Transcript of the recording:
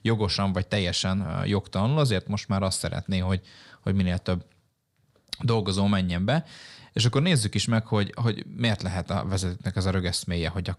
jogosan vagy teljesen uh, jogtalanul, azért most már azt szeretné, hogy, hogy minél több dolgozó menjen be. És akkor nézzük is meg, hogy, hogy miért lehet a vezetőnek ez a rögeszméje, hogy